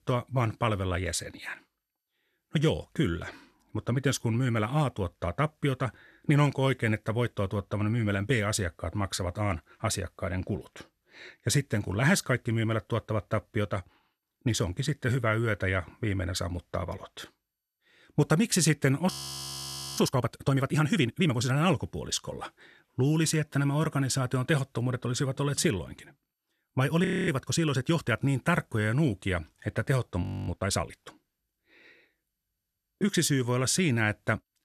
vaan palvella jäseniään. No joo, kyllä. Mutta miten kun myymälä A tuottaa tappiota, niin onko oikein, että voittoa tuottavan myymälän B-asiakkaat maksavat A asiakkaiden kulut? Ja sitten kun lähes kaikki myymälät tuottavat tappiota, niin se onkin sitten hyvää yötä ja viimeinen sammuttaa valot. Mutta miksi sitten osuuskaupat toimivat ihan hyvin viime vuosisadan alkupuoliskolla? Luulisi, että nämä organisaation tehottomuudet olisivat olleet silloinkin. Vai olivatko silloiset johtajat niin tarkkoja ja nuukia, että tehottomuutta ei sallittu? Yksi syy voi olla siinä, että